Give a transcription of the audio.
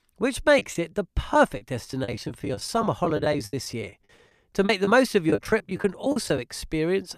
which makes it the perfect destination for your summer holidays this year. To make the most of your trip, you can also experience